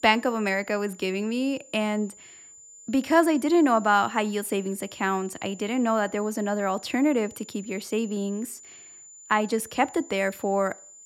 Bank of America was giving me. And because I didn't know about high yield savings accounts, I didn't know that there was another alternative to keep your savings. I just kept it there for